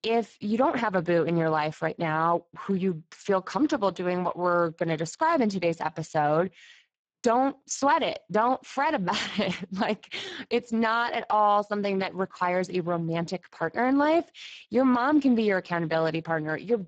if you don't have a boo in your life right now who you feel comfortable doing what we're going to describe in today's episode, don't sweat it. Don't fret about it. Like, it's not at all something that requires a romantic partner in life. Your mom can be your accountability partner. Your